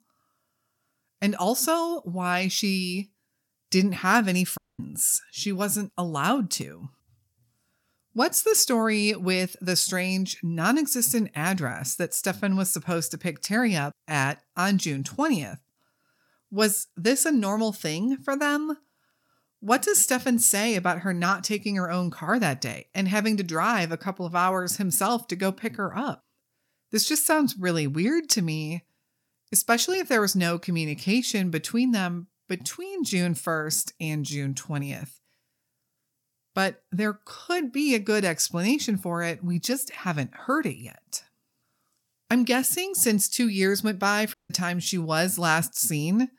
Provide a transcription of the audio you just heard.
and also why she didn't have any friends. She wasn't allowed to. What's the story with the strange, non existent address that Stefan was supposed to pick Terry up at on June 20th? Was this a normal thing for them? What does Stefan say about her not taking her own car that day and having to drive a couple of hours himself to go pick her up? This just sounds really weird to me, especially if there was no communication between them between June 1st and June 20th. But there could be a good explanation for it, we just haven't heard it yet. I'm guessing since two years went by from the time she was last seen,